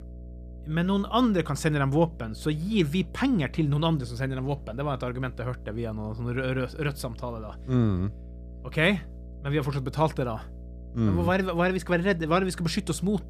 Men noen andre kan sende dem våpen, så gir vi penger til noen andre som sender dem våpen. Det var et argument jeg hørte via en sånn Rødt-samtale. Rød, rød mm. OK? Men vi har fortsatt betalt det, da. Mm. Hva er, hva er det vi skal være hva er det vi skal beskytte oss mot,